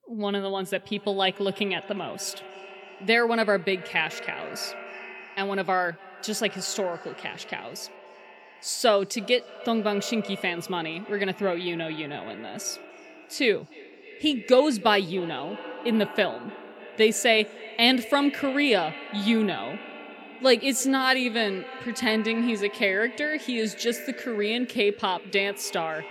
one of the ones that people like looking at the most. They're one of our big cash cows and one of our just like historical cash cows. So to get Dongbang Shinki fans money, we're going to throw Yuno, Yuno in this. Two. He goes by Yuno in the film. They say, and from Korea, Yuno. Know. Like it's not even pretending he's a character. He is just the Korean K pop dance star,